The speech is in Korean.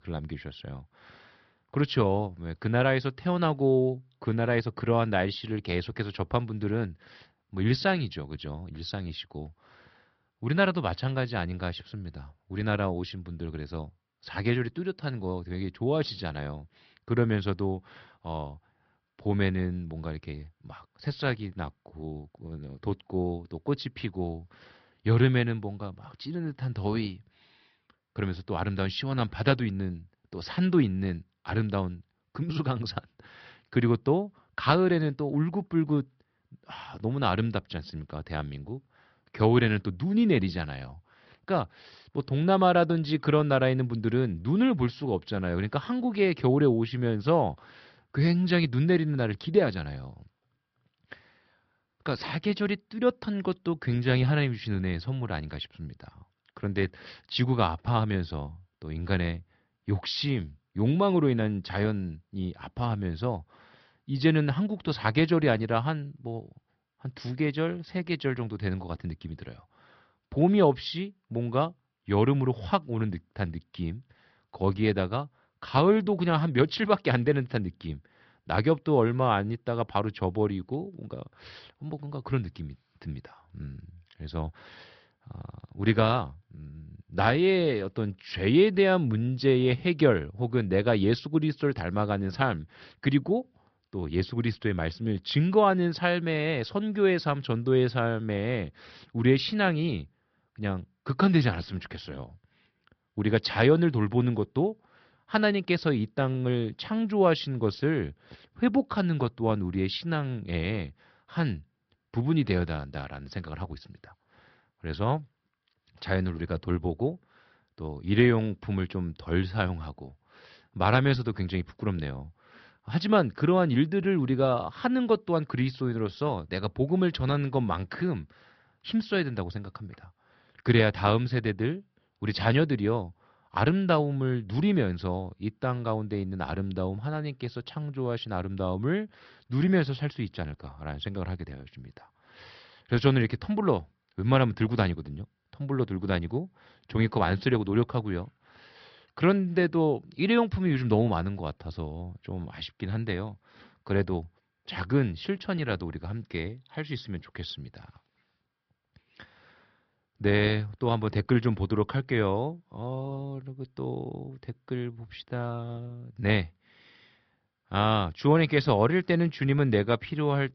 글을 남겨주셨어요. 그렇죠. 그 나라에서 태어나고 그 나라에서 그러한 날씨를 계속해서 접한 분들은 뭐 일상이죠. 그죠? 일상이시고. 우리나라도 마찬가지 아닌가 싶습니다. 우리나라 오신 분들 그래서 사계절이 뚜렷한 거 되게 좋아하시잖아요. 그러면서도, 어, 봄에는 뭔가 이렇게 막 새싹이 났고, 돋고, 또 꽃이 피고, 여름에는 뭔가 막 찌는 듯한 더위, 그러면서 또 아름다운 시원한 바다도 있는, 또 산도 있는 아름다운 금수강산. 그리고 또 가을에는 또 울긋불긋 아, 너무나 아름답지 않습니까, 대한민국? 겨울에는 또 눈이 내리잖아요. 그러니까 뭐 동남아라든지 그런 나라에 있는 분들은 눈을 볼 수가 없잖아요. 그러니까 한국에 겨울에 오시면서 굉장히 눈 내리는 날을 기대하잖아요. 그 그러니까 사계절이 뚜렷한 것도 굉장히 하나님 주신 은혜의 선물 아닌가 싶습니다. 그런데 지구가 아파하면서 또 인간의 욕심, 욕망으로 인한 자연이 아파하면서 이제는 한국도 사계절이 아니라 한뭐한두 계절, 세 계절 정도 되는 것 같은 느낌이 들어요. 봄이 없이 뭔가 여름으로 확 오는 듯한 느낌. 거기에다가 가을도 그냥 한 며칠밖에 안 되는 듯한 느낌. 낙엽도 얼마 안 있다가 바로 져버리고, 뭔가, 뭔가 그런 느낌이 듭니다. 음, 그래서, 아, 어, 우리가, 음, 나의 어떤 죄에 대한 문제의 해결, 혹은 내가 예수 그리스도를 닮아가는 삶, 그리고 또 예수 그리스도의 말씀을 증거하는 삶에, 선교의 삶, 전도의 삶에, 우리의 신앙이 그냥 극한되지 않았으면 좋겠어요. 우리가 자연을 돌보는 것도 하나님께서 이 땅을 창조하신 것을 회복하는 것 또한 우리의 신앙의 한 부분이 되어야 한다라는 생각을 하고 있습니다. 그래서 자연을 우리가 돌보고 또 일회용품을 좀덜 사용하고 말하면서도 굉장히 부끄럽네요. 하지만 그러한 일들을 우리가 하는 것 또한 그리스도인으로서 내가 복음을 전하는 것만큼 힘써야 된다고 생각합니다. 그래야 다음 세대들 우리 자녀들이요. 아름다움을 누리면서 이땅 가운데 있는 아름다움, 하나님께서 창조하신 아름다움을 누리면서 살수 있지 않을까라는 생각을 하게 되어집니다. 그래서 저는 이렇게 텀블러 웬만하면 들고 다니거든요. 텀블러 들고 다니고 종이컵 안 쓰려고 노력하고요. 그런데도 일회용품이 요즘 너무 많은 것 같아서 좀 아쉽긴 한데요. 그래도 작은 실천이라도 우리가 함께 할수 있으면 좋겠습니다. 네, 또 한번 댓글 좀 보도록 할게요. 어, 그리고 또 댓글 봅시다. 네. 아, 주원이께서 어릴 때는 주님은 내가 필요할